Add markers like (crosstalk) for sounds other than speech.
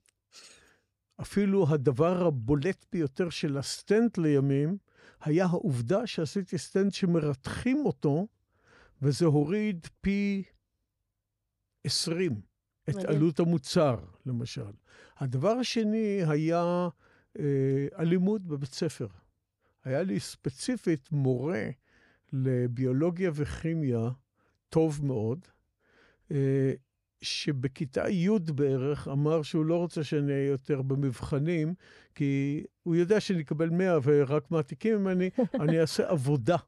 אפילו הדבר הבולט ביותר של הסטנט לימים, היה העובדה שעשיתי סטנט שמרתחים אותו, וזה הוריד פי 20 את זה. עלות המוצר, למשל. הדבר השני היה אלימות אה, בבית ספר. היה לי ספציפית מורה לביולוגיה וכימיה טוב מאוד, אה, שבכיתה י' בערך אמר שהוא לא רוצה שאני אהיה יותר במבחנים, כי הוא יודע שאני אקבל 100 ורק מעתיקים ממני, (laughs) אני אעשה עבודה.